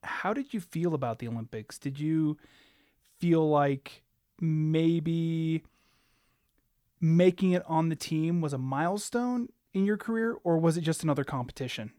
how did you feel about the Olympics? Did you feel like maybe making it on the team was a milestone? In your career, or was it just another competition?